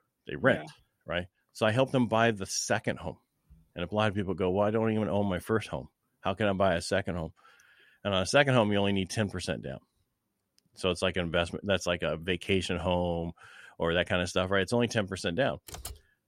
They rent, yeah. right? So I help them buy the second home. And a lot of people go, Well, I don't even own my first home. How can I buy a second home? And on a second home, you only need 10% down so it's like an investment that's like a vacation home or that kind of stuff right it's only 10% down